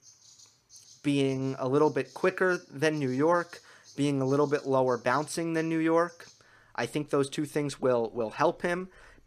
being a little bit quicker than New York, being a little bit lower bouncing than New York. I think those two things will will help him.